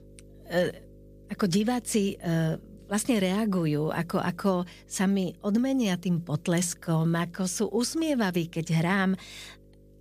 e, ako diváci e, vlastne reagujú, ako, ako sa mi odmenia tým potleskom, ako sú usmievaví, keď hrám.